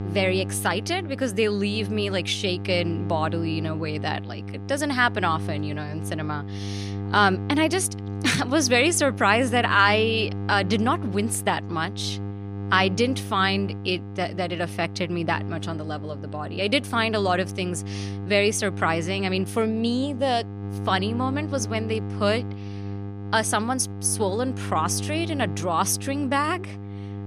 very excited because they leave me like shaken bodily in a way that like it doesn't happen often, you know, in cinema. Um, and I just was very surprised that I uh, did not wince that much i didn't find it th- that it affected me that much on the level of the body i did find a lot of things very surprising i mean for me the funny moment was when they put a, someone's swollen prostrate in a drawstring bag